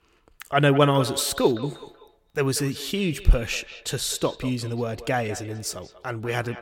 I know when I was at school, there was a huge push to stop using the word "gay" as an insult, and we had a,